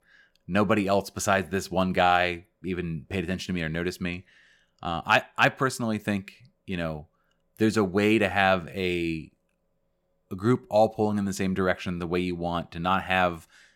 Nobody else besides this one guy even paid attention to me or noticed me. Uh, I, I personally think, you know, there's a way to have a, a group all pulling in the same direction, the way you want to not have,